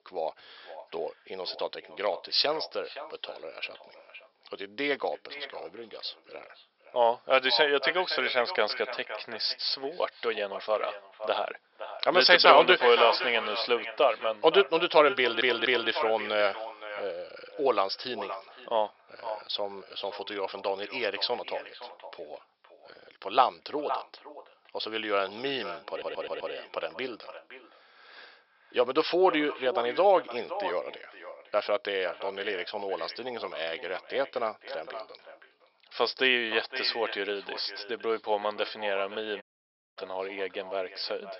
vad, då, inom citattecken, gratistjänster betalar och ersättning. Och det är det gapet som ska överbryggas med det här. Ja, det, jag tycker också det känns ganska tekniskt svårt att genomföra det här. Ja, men Lite beroende på hur lösningen nu slutar. Men... Om, du, om du tar en bild ifrån eh, eh, Ålandstidningen. Ja. Eh, som, som fotografen Daniel Eriksson har tagit på, eh, på Landrådet. Och så vill du göra en meme på, det, på den bilden. Ja men då får du ju redan idag inte göra det. Därför att det är Daniel Eriksson och Ålandstidningen som äger rättigheterna till den bilden. Fast det är ju jättesvårt juridiskt. Det beror ju på om man definierar memen att den har egen verkshöjd